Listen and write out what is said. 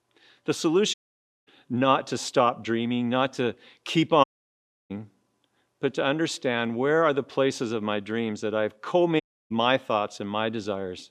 the solution not to stop dreaming not to keep on believing but to understand where are the places of my dreams that I've commingled my thoughts and my desires